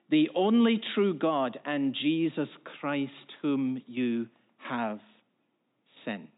the only true God, and Jesus Christ, whom you have